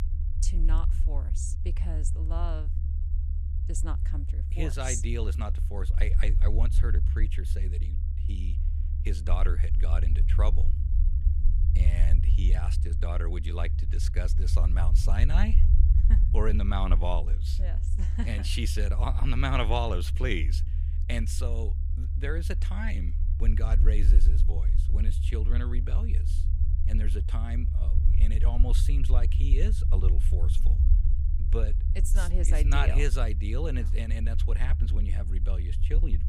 to not force because love does not come through. force. His ideal is not to force. I, I, I once heard a preacher say that he he his daughter had got into trouble, mm-hmm. and he asked his daughter, "Would you like to discuss this on Mount Sinai, or in the Mount of Olives?" Yes. and she said, "On the Mount of Olives, please." And so there is a time when god raises his voice when his children are rebellious and there's a time uh, and it almost seems like he is a little forceful but it's not his it's ideal it's not his ideal and no. it's, and and that's what happens when you have rebellious chil-